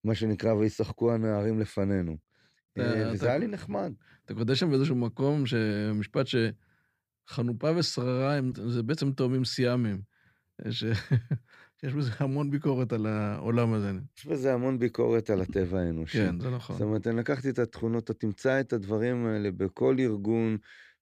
מה שנקרא, וישחקו הנערים לפנינו. וזה היה לי נחמד. אתה קודש שם באיזשהו מקום שמשפט שחנופה ושררה זה בעצם תאומים סיאמיים. יש בזה המון ביקורת על העולם הזה. יש בזה המון ביקורת על הטבע האנושי. כן, זה נכון. זאת אומרת, אני לקחתי את התכונות, אתה תמצא את הדברים האלה בכל ארגון,